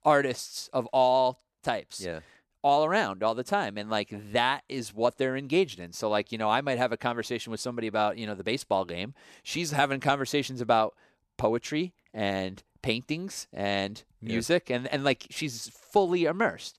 artists of all types. Yeah. All around, all the time, and like that is what they're engaged in. So, like you know, I might have a conversation with somebody about you know the baseball game. She's having conversations about poetry and paintings and music, yeah. and and like she's fully immersed.